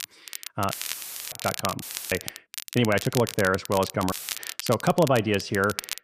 dot com, uh, say. Anyway, I took a look there as well as Gumroad. So, a couple of ideas here